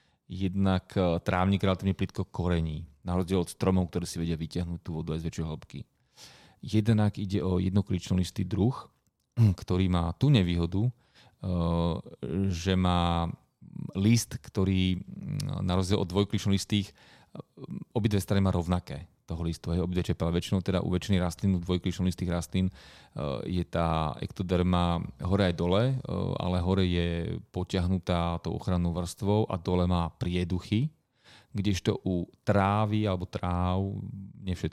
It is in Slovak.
Jednak trávnik relatívne plytko korení, na rozdiel od stromov, ktoré si vedia vyťahnúť tú vodu aj z väčšej hĺbky. Jednak ide o jednokličný listý druh, ktorý má tú nevýhodu, že má list, ktorý na rozdiel od dvojklišnú listých obidve strany má rovnaké toho listu. Hej, Väčšinou teda u väčšiny rastlín, u rastlín je tá ektoderma hore aj dole, ale hore je potiahnutá tou ochrannou vrstvou a dole má prieduchy, kdežto u trávy alebo tráv,